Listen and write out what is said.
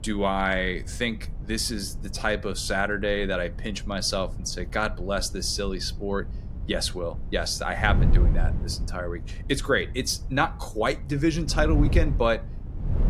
do i think this is the type of saturday that i pinch myself and say god bless this silly sport yes will yes i have been doing that this entire week it's great it's not quite division title weekend but